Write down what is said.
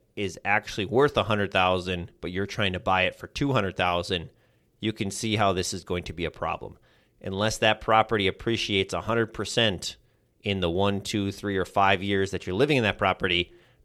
is actually worth a hundred thousand but you're trying to buy it for two hundred thousand you can see how this is going to be a problem unless that property appreciates a hundred percent in the one two three or five years that you're living in that property